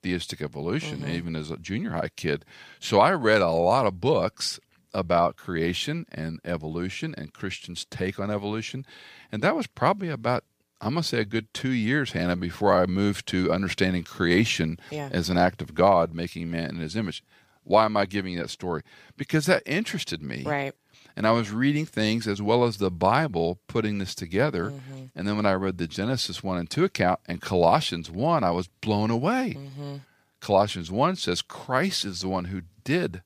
theistic evolution Mm -hmm. even as a junior high kid. So I read a lot of books about creation and evolution and christians take on evolution and that was probably about i'm gonna say a good two years hannah before i moved to understanding creation yeah. as an act of god making man in his image why am i giving that story because that interested me right and i was reading things as well as the bible putting this together mm-hmm. and then when i read the genesis 1 and 2 account and colossians 1 i was blown away mm-hmm. colossians 1 says christ is the one who did